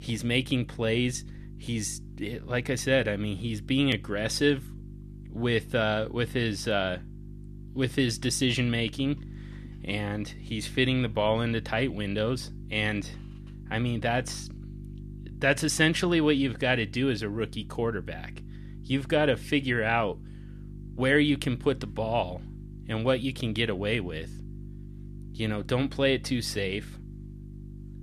he's making plays he's like i said i mean he's being aggressive with uh with his uh with his decision making and he's fitting the ball into tight windows and i mean that's that's essentially what you've got to do as a rookie quarterback. You've got to figure out where you can put the ball and what you can get away with. You know, don't play it too safe.